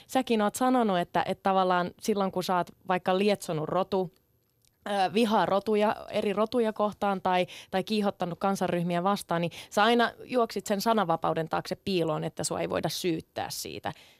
säkin oot sanonut, että, että tavallaan silloin, kun sä oot vaikka lietsonut rotu, vihaa rotuja eri rotuja kohtaan tai, tai kiihottanut kansanryhmiä vastaan, niin sä aina juoksit sen sananvapauden taakse piiloon, että sua ei voida syyttää siitä.